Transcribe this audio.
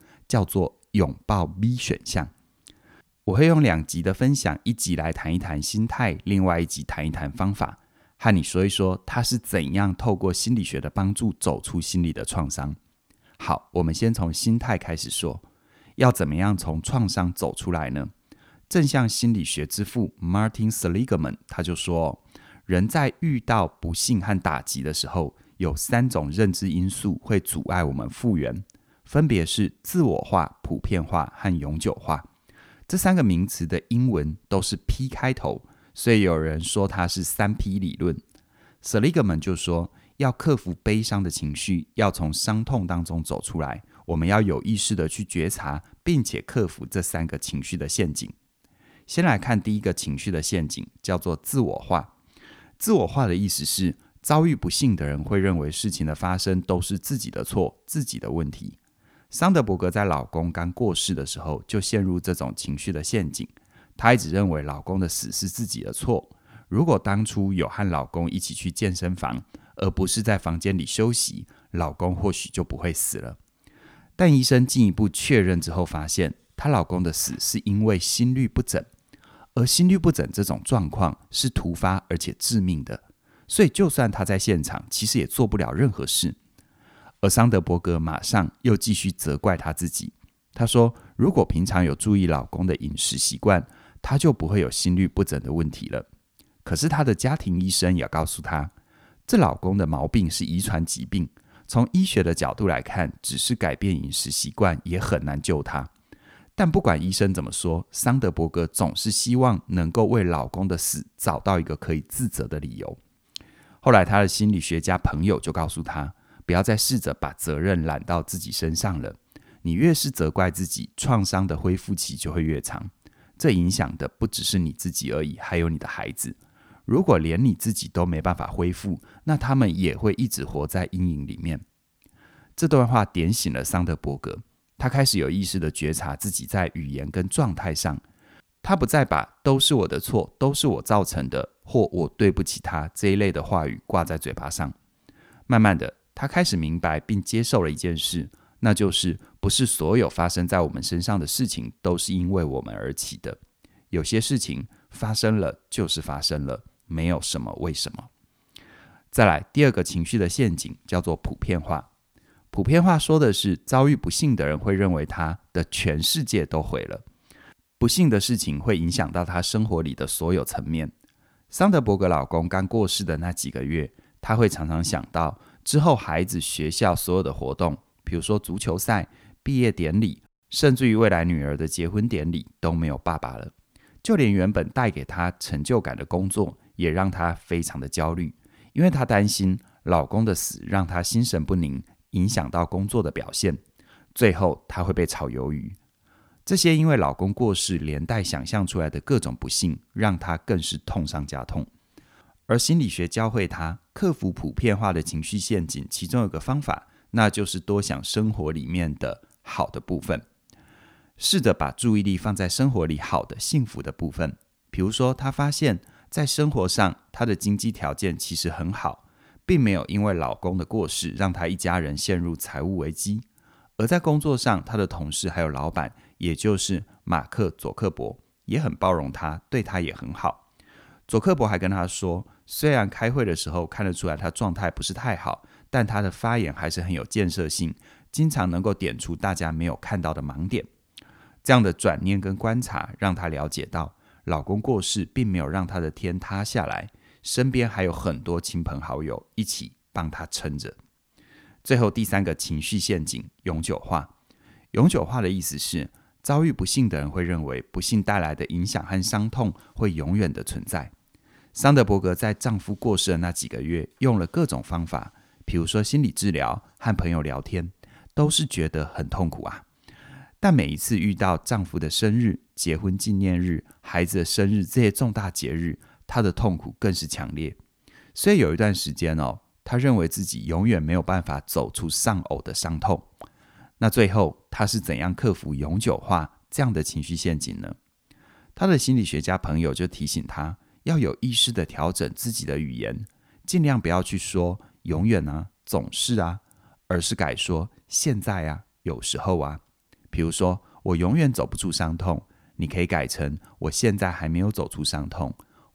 ，叫做《拥抱 B 选项》。我会用两集的分享，一集来谈一谈心态，另外一集谈一谈方法，和你说一说他是怎样透过心理学的帮助走出心理的创伤。好，我们先从心态开始说。要怎么样从创伤走出来呢？正向心理学之父 Martin Seligman 他就说，人在遇到不幸和打击的时候，有三种认知因素会阻碍我们复原，分别是自我化、普遍化和永久化。这三个名词的英文都是 P 开头，所以有人说它是三 P 理论。Seligman 就说。要克服悲伤的情绪，要从伤痛当中走出来。我们要有意识地去觉察，并且克服这三个情绪的陷阱。先来看第一个情绪的陷阱，叫做自我化。自我化的意思是，遭遇不幸的人会认为事情的发生都是自己的错，自己的问题。桑德伯格在老公刚过世的时候就陷入这种情绪的陷阱，她一直认为老公的死是自己的错。如果当初有和老公一起去健身房，而不是在房间里休息，老公或许就不会死了。但医生进一步确认之后，发现她老公的死是因为心率不整，而心率不整这种状况是突发而且致命的，所以就算她在现场，其实也做不了任何事。而桑德伯格马上又继续责怪她自己，她说：“如果平常有注意老公的饮食习惯，他就不会有心律不整的问题了。”可是她的家庭医生也告诉她。这老公的毛病是遗传疾病，从医学的角度来看，只是改变饮食习惯也很难救他。但不管医生怎么说，桑德伯格总是希望能够为老公的死找到一个可以自责的理由。后来，他的心理学家朋友就告诉他，不要再试着把责任揽到自己身上了。你越是责怪自己，创伤的恢复期就会越长。这影响的不只是你自己而已，还有你的孩子。如果连你自己都没办法恢复，那他们也会一直活在阴影里面。这段话点醒了桑德伯格，他开始有意识地觉察自己在语言跟状态上，他不再把“都是我的错，都是我造成的”或“我对不起他”这一类的话语挂在嘴巴上。慢慢的，他开始明白并接受了一件事，那就是不是所有发生在我们身上的事情都是因为我们而起的，有些事情发生了就是发生了。没有什么为什么？再来第二个情绪的陷阱叫做普遍化。普遍化说的是遭遇不幸的人会认为他的全世界都毁了，不幸的事情会影响到他生活里的所有层面。桑德伯格老公刚过世的那几个月，他会常常想到之后孩子学校所有的活动，比如说足球赛、毕业典礼，甚至于未来女儿的结婚典礼都没有爸爸了。就连原本带给她成就感的工作，也让她非常的焦虑，因为她担心老公的死让她心神不宁，影响到工作的表现，最后她会被炒鱿鱼。这些因为老公过世连带想象出来的各种不幸，让她更是痛上加痛。而心理学教会她克服普遍化的情绪陷阱，其中有个方法，那就是多想生活里面的好的部分。试着把注意力放在生活里好的、幸福的部分。比如说，他发现，在生活上，他的经济条件其实很好，并没有因为老公的过世让他一家人陷入财务危机；而在工作上，他的同事还有老板，也就是马克·佐克伯，也很包容他，对他也很好。佐克伯还跟他说，虽然开会的时候看得出来他状态不是太好，但他的发言还是很有建设性，经常能够点出大家没有看到的盲点。这样的转念跟观察，让她了解到，老公过世并没有让她的天塌下来，身边还有很多亲朋好友一起帮她撑着。最后第三个情绪陷阱：永久化。永久化的意思是，遭遇不幸的人会认为不幸带来的影响和伤痛会永远的存在。桑德伯格在丈夫过世的那几个月，用了各种方法，比如说心理治疗和朋友聊天，都是觉得很痛苦啊。在每一次遇到丈夫的生日、结婚纪念日、孩子的生日这些重大节日，她的痛苦更是强烈。所以有一段时间哦，她认为自己永远没有办法走出丧偶的伤痛。那最后她是怎样克服永久化这样的情绪陷阱呢？她的心理学家朋友就提醒她要有意识地调整自己的语言，尽量不要去说“永远”啊、“总是”啊，而是改说“现在”啊、“有时候”啊。比如说，我永远走不出伤痛，你可以改成我现在还没有走出伤痛